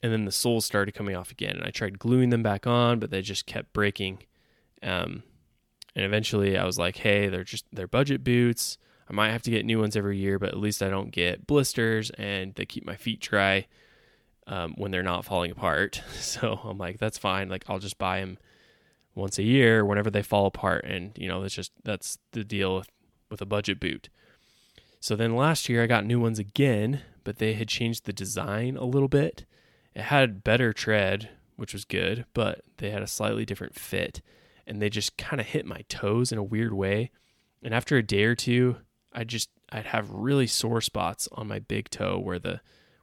and then the soles started coming off again. And I tried gluing them back on, but they just kept breaking. Um, and eventually, I was like, "Hey, they're just they're budget boots. I might have to get new ones every year, but at least I don't get blisters, and they keep my feet dry um, when they're not falling apart. So I'm like, that's fine. Like I'll just buy them once a year whenever they fall apart, and you know, that's just that's the deal with with a budget boot so then last year i got new ones again but they had changed the design a little bit it had better tread which was good but they had a slightly different fit and they just kind of hit my toes in a weird way and after a day or two i just i'd have really sore spots on my big toe where the